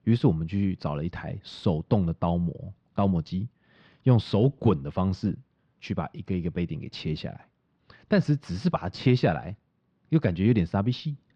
于是我们就去找了一台手动的刀模刀模机，用手滚的方式去把一个一个杯顶给切下来，但是只是把它切下来，又感觉有点傻逼气